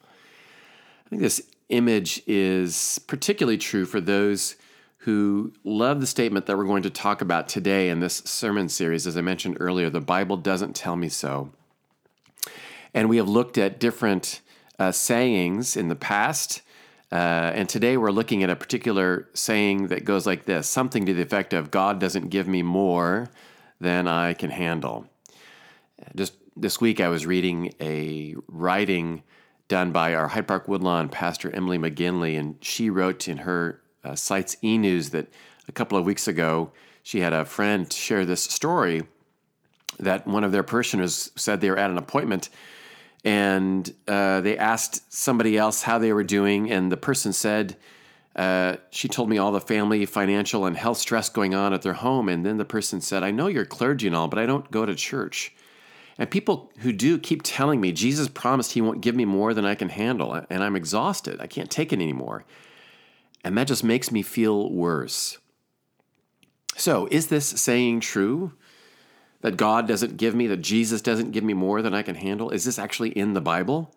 I think this image is particularly true for those who love the statement that we're going to talk about today in this sermon series. As I mentioned earlier, the Bible doesn't tell me so. And we have looked at different uh, sayings in the past. Uh, and today we're looking at a particular saying that goes like this something to the effect of god doesn't give me more than i can handle just this week i was reading a writing done by our hyde park woodlawn pastor emily mcginley and she wrote in her site's uh, e-news that a couple of weeks ago she had a friend share this story that one of their parishioners said they were at an appointment and uh, they asked somebody else how they were doing. And the person said, uh, She told me all the family, financial, and health stress going on at their home. And then the person said, I know you're clergy and all, but I don't go to church. And people who do keep telling me, Jesus promised He won't give me more than I can handle. And I'm exhausted. I can't take it anymore. And that just makes me feel worse. So, is this saying true? That God doesn't give me, that Jesus doesn't give me more than I can handle? Is this actually in the Bible?